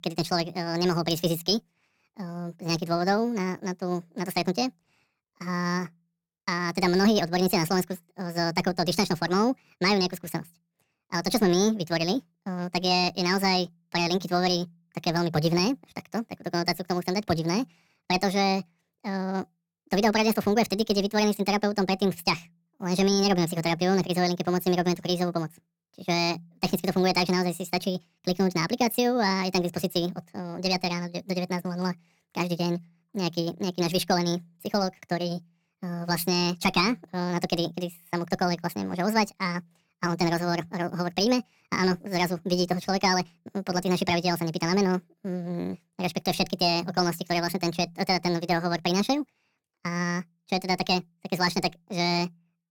kedy ten človek o, nemohol prísť fyzicky o, z nejakých dôvodov na, na, tú, na to stretnutie. A, a teda mnohí odborníci na Slovensku s, o, s takouto distančnou formou majú nejakú skúsenosť. Ale to, čo sme my vytvorili, o, tak je, je naozaj pre linky dôvery také veľmi podivné, až takto, takúto konotáciu k tomu chcem dať, podivné, pretože e, to videoporadenstvo funguje vtedy, keď je vytvorený s tým terapeutom predtým vzťah. Lenže my nerobíme psychoterapiu na krízovej linke pomoci, my robíme tú krízovú pomoc. Čiže technicky to funguje tak, že naozaj si stačí kliknúť na aplikáciu a je tam k dispozícii od 9. rána do 19.00 každý deň Nejaký nejaký náš vyškolený psychológ, ktorý o, vlastne čaká o, na to, kedy, kedy sa mu ktokoľvek vlastne môže ozvať, a, a on ten rozhovor ro, hovor príjme. A áno, zrazu vidí toho človeka, ale podľa tých našich pravidel sa nepýta na meno. Mm, rešpektuje všetky tie okolnosti, ktoré vlastne ten, teda ten video hovor prinášajú. A čo je teda také, také zvláštne, tak že